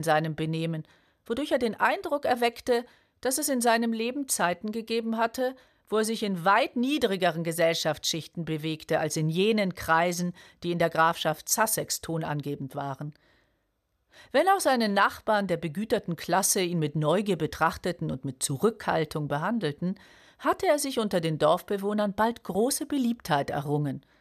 seinem Benehmen, wodurch er den Eindruck erweckte, dass es in seinem Leben Zeiten gegeben hatte, wo er sich in weit niedrigeren Gesellschaftsschichten bewegte als in jenen Kreisen, die in der Grafschaft Sussex tonangebend waren. Wenn auch seine Nachbarn der begüterten Klasse ihn mit Neugier betrachteten und mit Zurückhaltung behandelten, hatte er sich unter den Dorfbewohnern bald große Beliebtheit errungen.